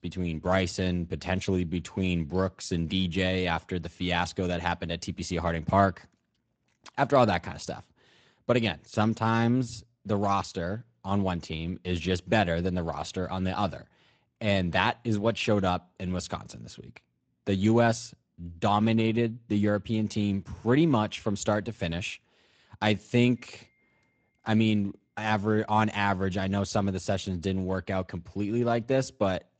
between Bryson, potentially between Brooks and DJ after the fiasco that happened at TPC Harding Park, after all that kind of stuff. But again, sometimes the roster on one team is just better than the roster on the other. And that is what showed up in Wisconsin this week. The U.S. Dominated the European team pretty much from start to finish. I think, I mean, average, on average, I know some of the sessions didn't work out completely like this, but